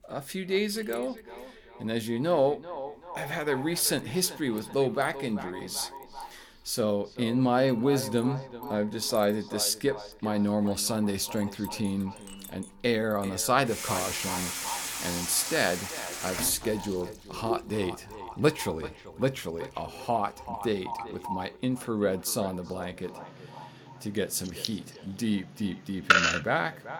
a few days ago and as you know i've had a recent history with low back injuries so in my wisdom i've decided to skip my normal sunday strength routine and err on the side of caution and instead, I've scheduled a hot date, literally, literally a hot date with my infrared sauna blanket to get some heat deep, deep, deep in my back.